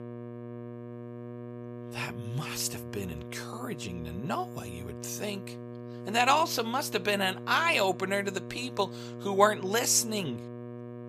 That must have been encouraging to know what you would think. And that also must have been an eye opener to the people who weren't listening,